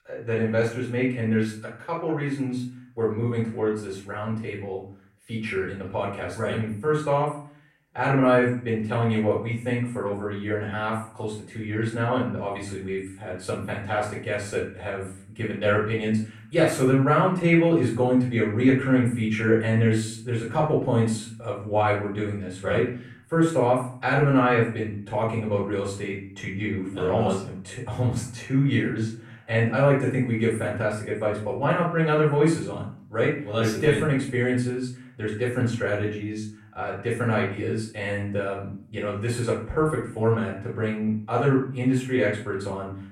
that investors make and there's a couple reasons we're moving towards this roundtable feature in the podcast right i mean first off adam and i have been telling you what we think for over a year and a half close to two years now and obviously we've had some fantastic guests that have given their opinions yes yeah, so the roundtable is going to be a reoccurring feature and there's there's a couple points of why we're doing this right, right? First off, Adam and I have been talking about real estate to you for Adnauseum. almost two, almost two years, and I like to think we give fantastic advice, but why not bring other voices on right? Well, that's there's the different thing. experiences, there's different strategies, uh, different ideas, and um, you know this is a perfect format to bring other industry experts on